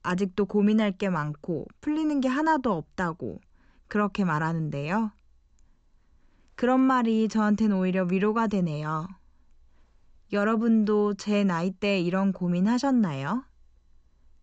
아직도 고민할 게 많고 풀리는 게 하나도 없다고 그렇게 말하는데요. 그런 말이 저한텐 오히려 위로가 되네요. 여러분도 제 나이 때 이런 고민하셨나요?